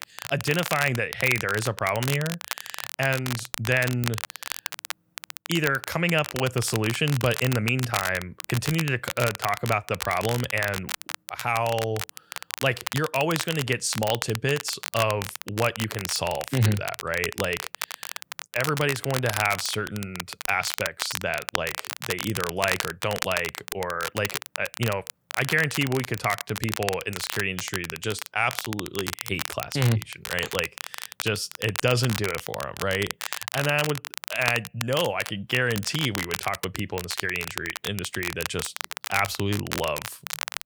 identifying that hey there is a problem here and then Either coming up with a solution, but in the meantime, continue to uh, talk about the problem and how, like, you're always going to get small tidbits of what you can solve mm-hmm. through that, right? Like, everybody's going to have certain aspects that, like, they either like or don't like. Or, like, uh, you know, I guarantee we could talk to people in the security industry that just absolutely hate classification, mm-hmm. right? Like, just it doesn't do it for them, right? And then I would, no, I, I could guarantee we would talk with people in the security injury industry that just absolutely love